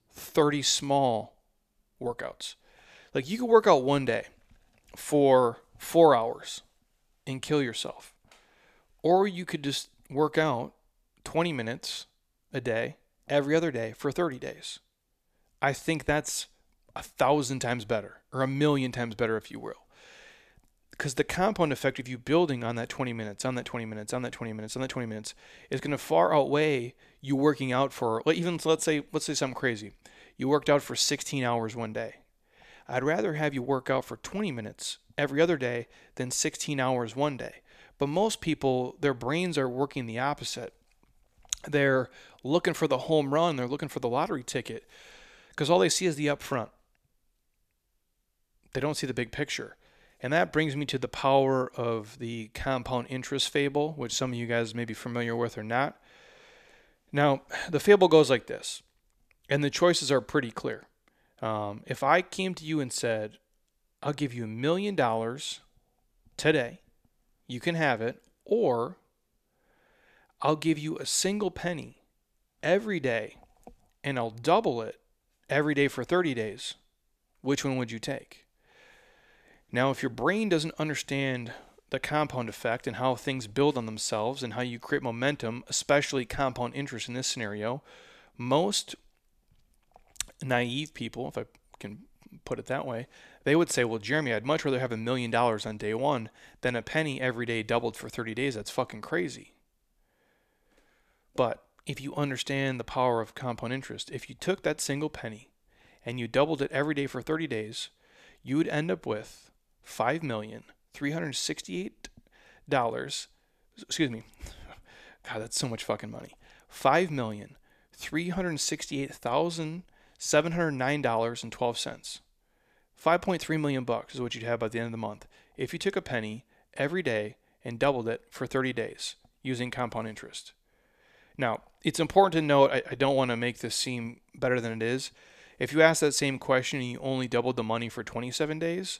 30 small workouts. Like you could work out one day for four hours and kill yourself or you could just work out 20 minutes a day every other day for 30 days i think that's a thousand times better or a million times better if you will because the compound effect of you building on that 20 minutes on that 20 minutes on that 20 minutes on that 20 minutes is going to far outweigh you working out for even let's say let's say something crazy you worked out for 16 hours one day I'd rather have you work out for 20 minutes every other day than 16 hours one day. But most people, their brains are working the opposite. They're looking for the home run, they're looking for the lottery ticket, because all they see is the upfront. They don't see the big picture. And that brings me to the power of the compound interest fable, which some of you guys may be familiar with or not. Now, the fable goes like this, and the choices are pretty clear. Um, if I came to you and said, I'll give you a million dollars today, you can have it, or I'll give you a single penny every day and I'll double it every day for 30 days, which one would you take? Now, if your brain doesn't understand the compound effect and how things build on themselves and how you create momentum, especially compound interest in this scenario, most Naive people, if I can put it that way, they would say, Well, Jeremy, I'd much rather have a million dollars on day one than a penny every day doubled for thirty days. That's fucking crazy. But if you understand the power of compound interest, if you took that single penny and you doubled it every day for thirty days, you would end up with five million three hundred and sixty-eight dollars excuse me. God, that's so much fucking money. Five million three hundred and sixty-eight thousand dollars. $709.12. 5.3 million bucks is what you'd have by the end of the month if you took a penny every day and doubled it for 30 days using compound interest. Now, it's important to note I don't want to make this seem better than it is. If you ask that same question and you only doubled the money for twenty seven days,